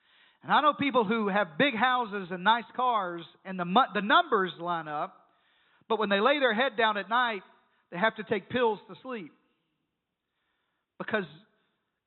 And I know people who have big houses and nice cars and the, mu- the numbers line up, but when they lay their head down at night, they have to take pills to sleep. Because